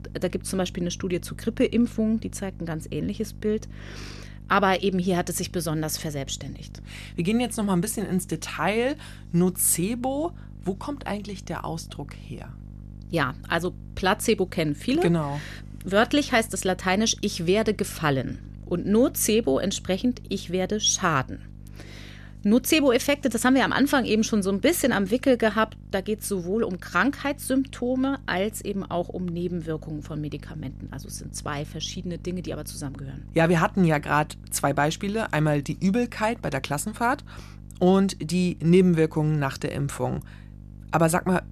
Da gibt es zum Beispiel eine Studie zu Grippeimpfungen, die zeigt ein ganz ähnliches Bild. Aber eben hier hat es sich besonders verselbstständigt. Wir gehen jetzt noch mal ein bisschen ins Detail. Nocebo, wo kommt eigentlich der Ausdruck her? Ja, also Placebo kennen viele. Genau. Wörtlich heißt es lateinisch, ich werde gefallen und Nocebo entsprechend, ich werde schaden. Nocebo-Effekte, das haben wir am Anfang eben schon so ein bisschen am Wickel gehabt. Da geht es sowohl um Krankheitssymptome als eben auch um Nebenwirkungen von Medikamenten. Also es sind zwei verschiedene Dinge, die aber zusammengehören. Ja, wir hatten ja gerade zwei Beispiele. Einmal die Übelkeit bei der Klassenfahrt und die Nebenwirkungen nach der Impfung. Aber sag mal,